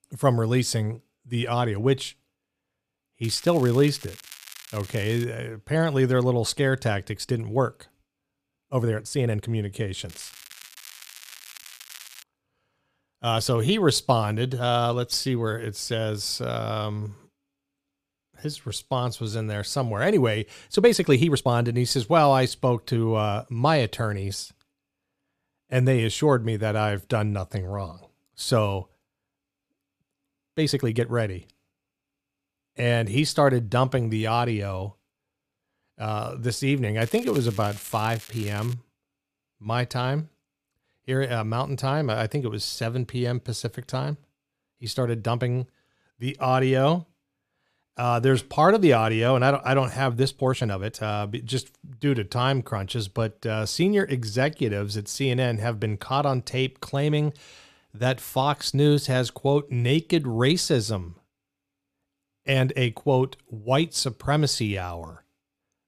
from releasing the audio, which he still released it. Okay, apparently their little scare tactics didn't work over there at CNN Communications. Uh, so he responded. Uh, let's see where it says. Um, his response was in there somewhere. Anyway, so basically he responded and he says, Well, I spoke to uh, my attorneys and they assured me that I've done nothing wrong. So basically, get ready. And he started dumping the audio uh, this evening. I think it was about 5 p.m. my time. Mountain time. I think it was 7 p.m. Pacific time. He started dumping the audio. Uh, there's part of the audio, and I don't, I don't have this portion of it uh, just due to time crunches. But uh, senior executives at CNN have been caught on tape claiming that Fox News has, quote, naked racism and a, quote, white supremacy hour.